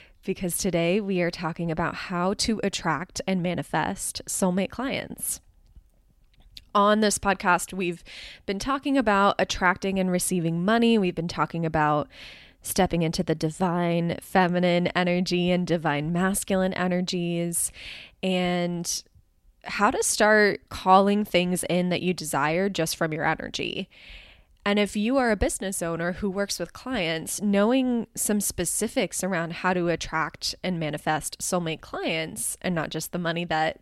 because today we are talking about how to attract and manifest soulmate clients. On this podcast we've been talking about attracting and receiving money. We've been talking about Stepping into the divine feminine energy and divine masculine energies, and how to start calling things in that you desire just from your energy. And if you are a business owner who works with clients, knowing some specifics around how to attract and manifest soulmate clients and not just the money that